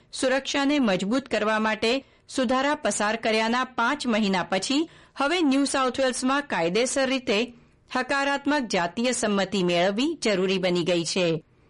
સુરક્ષાને મજબૂત કરવા માટે સુધારા પસાર કર્યાના પાંચ મહિના પછી હવે ન્યૂ સાઉથવેલ્સમાં કાયદેસર રીતે હકારાત્મક જાતીય સંમતિ મેળવવી જરૂરી બની ગઈ છે